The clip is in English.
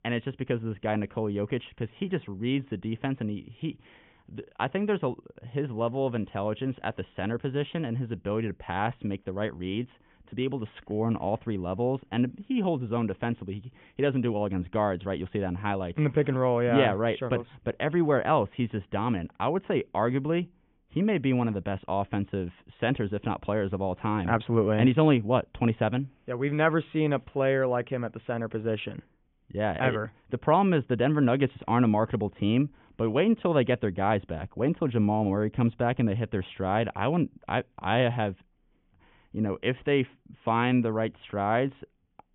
And it's just because of this guy, Nicole Jokic, because he just reads the defense and he. he I think there's a, his level of intelligence at the center position and his ability to pass, make the right reads, to be able to score on all three levels. And he holds his own defensively. He, he doesn't do well against guards, right? You'll see that in highlights. In the pick and roll, yeah. Yeah, right. But, but everywhere else, he's just dominant. I would say, arguably, he may be one of the best offensive centers, if not players, of all time. Absolutely. And he's only, what, 27? Yeah, we've never seen a player like him at the center position. Yeah, ever. The problem is the Denver Nuggets just aren't a marketable team. But wait until they get their guys back. Wait until Jamal Murray comes back and they hit their stride. I wouldn't. I. I have. You know, if they find the right strides,